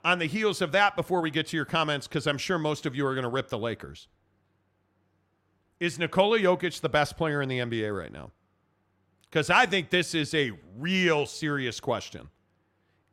on the heels of that, before we get to your comments, because I'm sure most of you are going to rip the Lakers. Is Nikola Jokic the best player in the NBA right now? Because I think this is a real serious question.